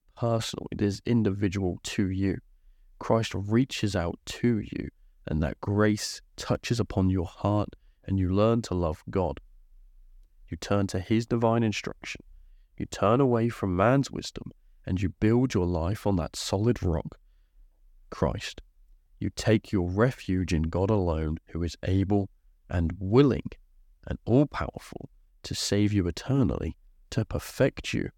personal. It is individual to you. Christ reaches out to you, and that grace touches upon your heart, and you learn to love God. You turn to His divine instruction. You turn away from man's wisdom, and you build your life on that solid rock. Christ, you take your refuge in God alone, who is able and willing and all powerful to save you eternally, to perfect you.